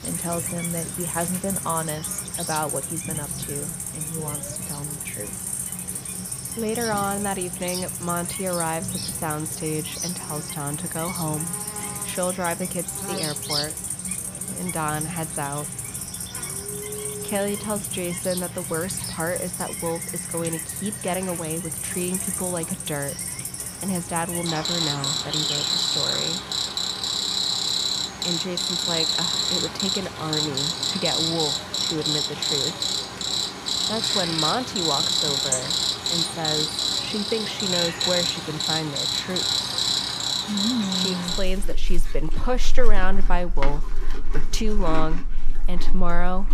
And tells him that he hasn't been honest about what he's been up to, and he wants to tell him the truth. Later on that evening, Monty arrives at the soundstage and tells Don to go home; she'll drive the kids to the airport. And Don heads out. Kelly tells Jason that the worst part is that Wolf is going to keep getting away with treating people like dirt, and his dad will never know that he wrote the story. And Jason's like, it would take an army to get Wolf to admit the truth. That's when Monty walks over and says she thinks she knows where she can find their troops. Mm. She explains that she's been pushed around by Wolf for too long, and tomorrow